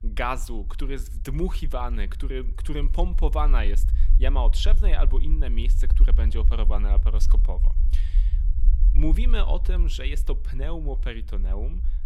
gazu, który jest wdmuchiwany, którym pompowana jest jama odszewnej albo inne miejsce, które będzie operowane laparoskopowo. Mówimy o tym, że jest to pneumoperitoneum